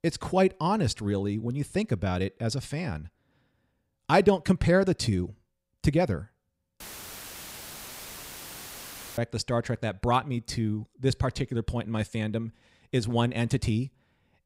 it's quite honest, really, when you think about it as a fan. I don't compare the two together. Trek, the Star Trek that brought me to this particular point in my fandom, is one entity,